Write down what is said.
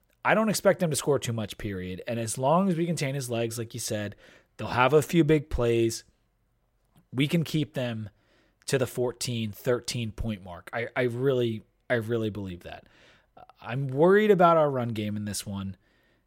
I don't expect them to score too much, period. And as long as we contain his legs, like you said, they'll have a few big plays. We can keep them to the 14, 13 point mark. I, I really, I really believe that. I'm worried about our run game in this one.